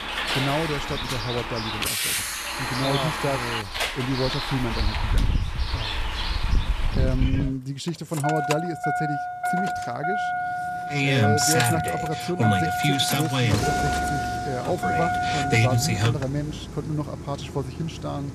Genau der Stadt, in der Howard Dully dann aufwächst. Und genau Och, die Stadt, nee. in die Walter Freeman dann halt gegangen ist. Ach, du Scheiße. Ähm, die Geschichte von Howard Dully ist tatsächlich ziemlich tragisch. Äh, der ist nach der Operation am 16.12.1960 äh, aufgewacht und war wie ein anderer Mensch, konnte nur noch apathisch vor sich hinstarren,